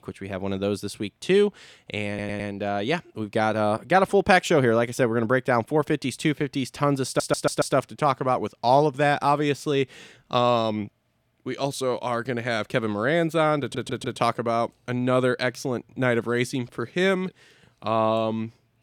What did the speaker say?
which we have one of those this week too. And uh, yeah, we've got uh, got a full pack show here. Like I said, we're gonna break down 450s, 250s, tons of stuff to talk about with all of that. Obviously, um, we also are gonna have Kevin Moranz on to talk about another excellent night of racing for him. Um,